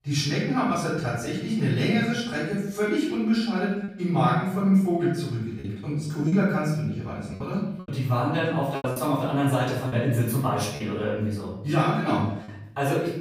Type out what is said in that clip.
die Schnecken haben also tatsächlich eine längere Strecke völlig unbeschadet im Magen von einem Vogel zurückgelegt. Und skurriler kannst du nicht reisen, oder? Und die waren dann auf der, sozusagen auf der anderen Seite von der Insel zum Beispiel, oder irgendwie so. Ja, genau. Also ich